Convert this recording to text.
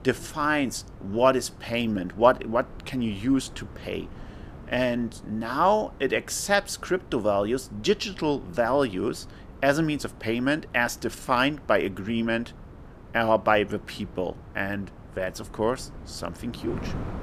defines what is payment, what what can you use to pay? And now it accepts crypto values, digital values as a means of payment as defined by agreement or by the people. And that's, of course something huge.